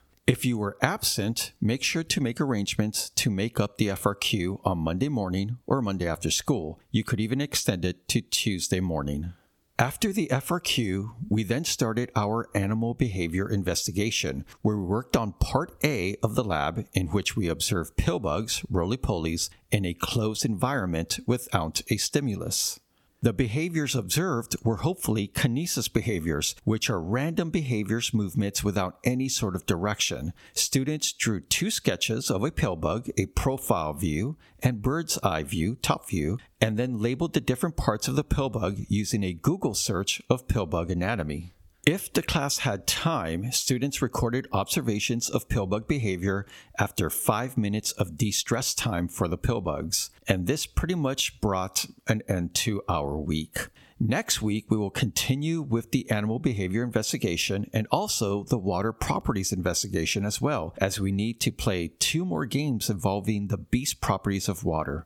If you were absent, make sure to make arrangements to make up the FRQ on Monday morning or Monday after school. You could even extend it to Tuesday morning. After the FRQ, we then started our animal behavior investigation where we worked on part A of the lab in which we observed pillbugs, roly-polies in a closed environment without a stimulus. The behaviors observed were hopefully kinesis behaviors, which are random behaviors movements without any sort of direction. Students drew two sketches of a pill bug, a profile view and bird's eye view, top view, and then labeled the different parts of the pill bug using a Google search of pillbug anatomy. If the class had time, students recorded observations of pill bug behavior after five minutes of de-stress time for the pill bugs. And this pretty much brought an end to our week. Next week, we will continue with the animal behavior investigation and also the water properties investigation as well, as we need to play two more games involving the beast properties of water.